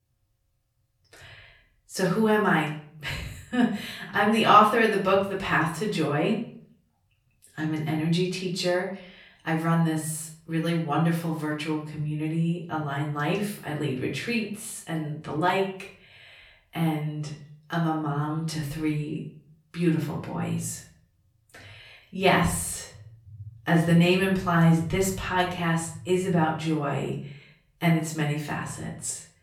So, who am I? I'm the author of the book, The Path to Joy. I'm an energy teacher. I run this really wonderful virtual community, Align Life. I lead retreats and the like. And I'm a mom to three beautiful boys. Yes, as the name implies, this podcast is about joy and its many facets.